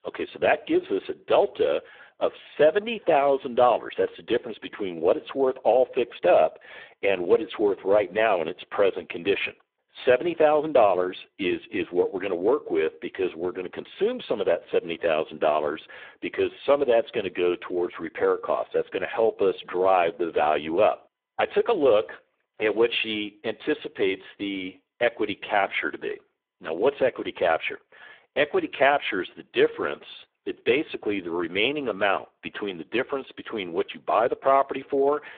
okay so that gives us a delta of $70000 that's the difference between what it's worth all fixed up and what it's worth right now in its present condition $70000 is, is what we're going to work with because we're going to consume some of that $70000 because some of that's going to go towards repair costs that's going to help us drive the value up i took a look at what she anticipates the Equity capture to be. Now, what's equity capture? Equity capture is the difference, it's basically the remaining amount between the difference between what you buy the property for